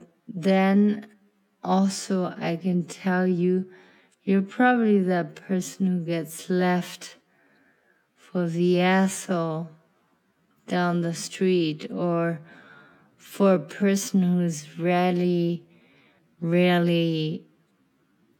then, also, I can tell you, you're probably that person who gets left for the asshole down the street or for a person who's really, really,